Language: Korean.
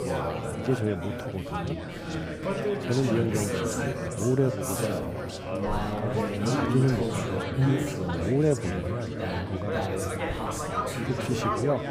이게 저의 모토거든요. 저는 이현경 씨를 오래 보고 싶습니다. 그러니까 자주는 못 봐도 좋으니 오래 보려면 건강하셔야 됩니다. 푹 쉬시고요.